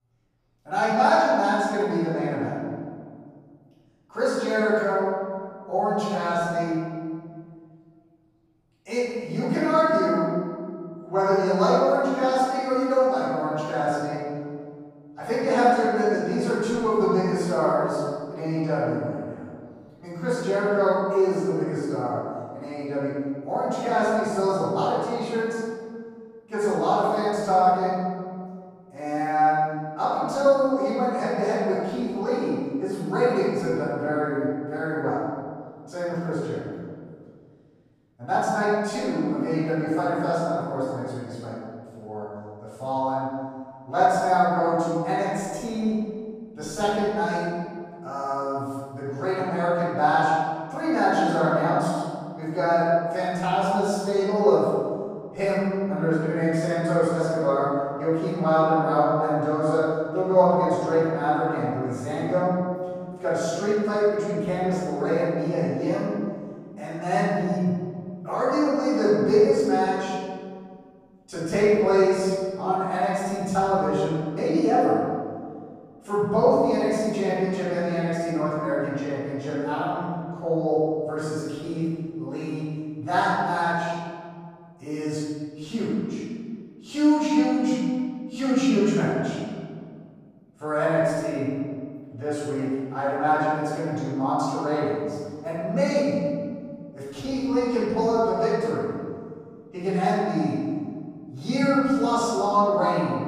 And I imagine that's going to be the main event. Chris Jericho, Orange Cassidy. And you can argue. Whether you like Orange Cassidy or you don't like Orange Cassidy, I think you have to admit that these are two of the biggest stars in AEW right now. I mean, Chris Jericho is the biggest star in AEW. Orange Cassidy sells a lot of t shirts, gets a lot of fans talking, and up until he went head to head with Keith Lee, his ratings had done very, very well. Same with Chris Jericho. And that's night two of AEW Fighter Fest. And then, of course, the next week is Fight for the Fallen. Let's now go to NXT. The second night of the Great American Bash. Three matches are announced. We've got Phantasma's stable of him under his new name, Santos Escobar. Joaquin Wilde and Raul Mendoza. They'll go up against Drake Maverick and Bree Zango. We've got a street fight between Candice LeRae and Mia Yim. And then the Arguably the biggest match to take place on NXT television, maybe ever, for both the NXT Championship and the NXT North American Championship Adam Cole versus Keith Lee. That match is huge. Huge, huge, huge, huge match for NXT this week. I'd imagine it's going to do monster ratings and maybe. If Keith Lee can pull out the victory, he can end the year-plus long reign